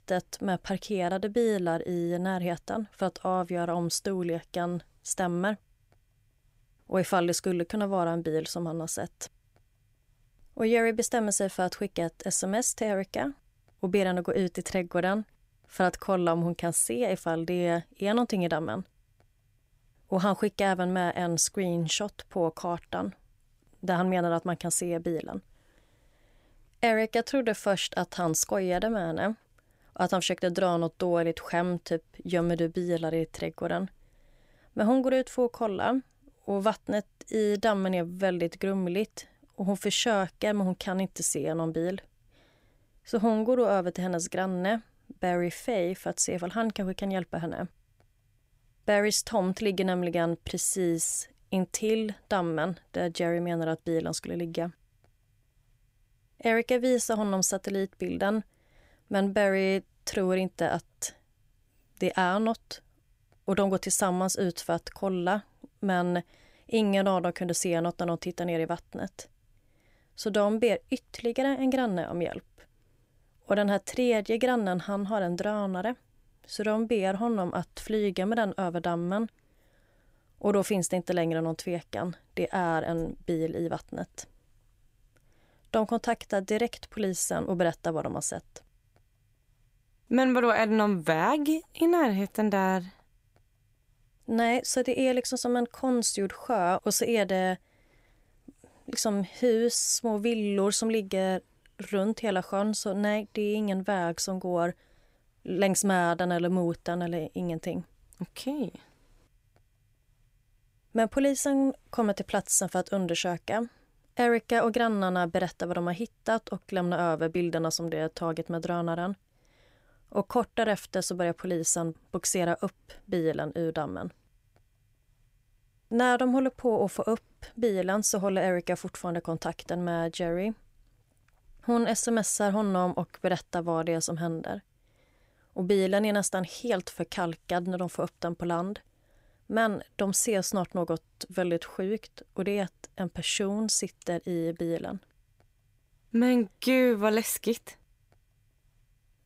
med parkerade bilar i närheten för att avgöra om storleken stämmer och ifall det skulle kunna vara en bil som han har sett. Och Jerry bestämmer sig för att skicka ett sms till Erika och ber henne gå ut i trädgården för att kolla om hon kan se ifall det är någonting i dammen. Och han skickar även med en screenshot på kartan där han menar att man kan se bilen. Erika trodde först att han skojade med henne och att han försökte dra något dåligt skämt, typ gömmer du bilar i trädgården? Men hon går ut för att kolla och vattnet i dammen är väldigt grumligt och hon försöker men hon kan inte se någon bil. Så hon går då över till hennes granne Barry Fay för att se om han kanske kan hjälpa henne. Barrys tomt ligger nämligen precis intill dammen där Jerry menade att bilen skulle ligga. Erika visar honom satellitbilden men Barry tror inte att det är något och de går tillsammans ut för att kolla men ingen av dem kunde se något när de tittar ner i vattnet. Så de ber ytterligare en granne om hjälp. Och Den här tredje grannen han har en drönare så de ber honom att flyga med den över dammen. Och då finns det inte längre någon tvekan. Det är en bil i vattnet. De kontaktar direkt polisen och berättar vad de har sett. Men vad då, är det någon väg i närheten där? Nej, så det är liksom som en konstgjord sjö, och så är det liksom hus, små villor som ligger runt hela sjön, så nej, det är ingen väg som går längs med den eller mot den eller ingenting. Okej. Okay. Men polisen kommer till platsen för att undersöka. Erika och grannarna berättar vad de har hittat och lämnar över bilderna som de har tagit med drönaren. Och Kort därefter så börjar polisen boxera upp bilen ur dammen. När de håller på att få upp bilen så håller Erika fortfarande kontakten med Jerry. Hon smsar honom och berättar vad det är som händer. Och bilen är nästan helt förkalkad när de får upp den på land. Men de ser snart något väldigt sjukt och det är att en person sitter i bilen. Men gud vad läskigt!